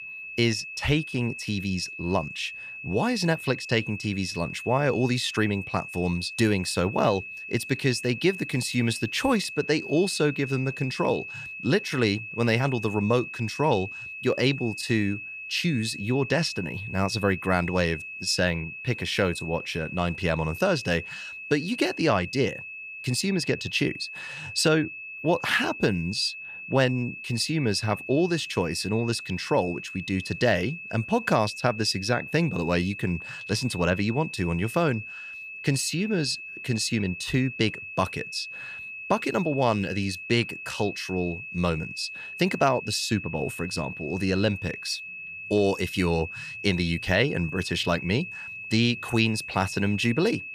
is taking TV's lunch. Why is Netflix taking TV's lunch? Why are all these streaming platforms doing so well? It's because they give the consumers the choice, but they also give them the control. Literally, when they handle the remote control, you're able to choose your destiny. Now, it's a very grand way of saying pick a show to watch at 9 p.m. on a Thursday, but you get the idea. Consumers get to choose. So, what happens? When consumers have all this choice and all this control, which we do today, and podcasts have this exact thing, by the way, you can listen to whatever you want to on your phone. Consumers consume in two big buckets. Bucket number one are these big cultural moments. Think about the Super Bowl, for example, or the Olympics, or if you're in the UK and British like me. The Queen's Platinum Jubilee